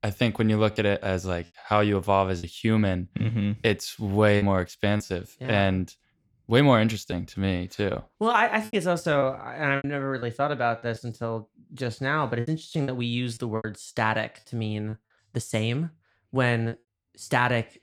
I think when you look at it as like how you evolve as a human, mm-hmm. it's way more expansive yeah. and way more interesting to me too. well, I, I think it's also and I've never really thought about this until just now, but it's interesting that we use the word static to mean the same when static